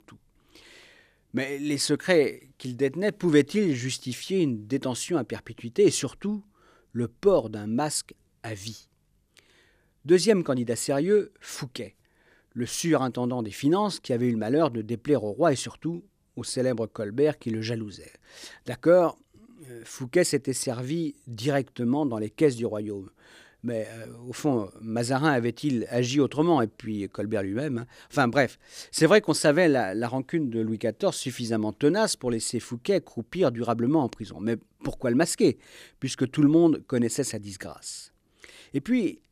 Mais les secrets qu'il détenait pouvaient-ils justifier une détention à perpétuité et surtout le port d'un masque à vie Deuxième candidat sérieux, Fouquet, le surintendant des finances qui avait eu le malheur de déplaire au roi et surtout au célèbre Colbert qui le jalousait. D'accord, Fouquet s'était servi directement dans les caisses du royaume. Mais euh, au fond, Mazarin avait-il agi autrement et puis Colbert lui-même hein. Enfin bref, c'est vrai qu'on savait la, la rancune de Louis XIV suffisamment tenace pour laisser Fouquet croupir durablement en prison. Mais pourquoi le masquer Puisque tout le monde connaissait sa disgrâce. Et puis,